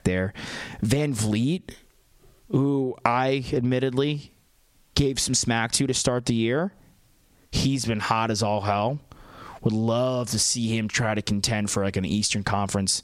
there van vleet who i admittedly gave some smack to to start the year he's been hot as all hell would love to see him try to contend for like an eastern conference